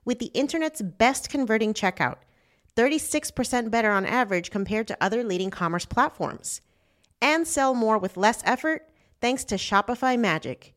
with the internet's best converting checkout, 36% better on average compared to other leading commerce platforms. And sell more with less effort thanks to Shopify Magic,